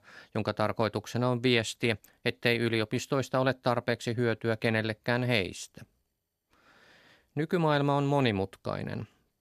jonka tarkoituksena on viestiä, ettei yliopistoista ole tarpeeksi hyötyä kenellekään heistä. Nykymaailma on monimutkainen.